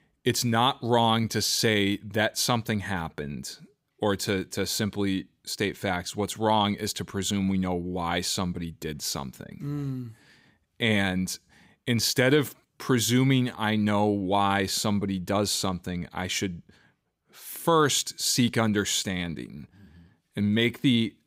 it's not wrong to say that something happened or to, to simply state facts what's wrong is to presume we know why somebody did something mm. and instead of presuming I know why somebody does something I should, first seek understanding and make the